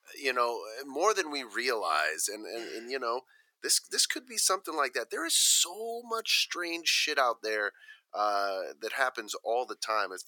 you know more than we realize and, and and you know this this could be something like that there is so much strange shit out there uh that happens all the time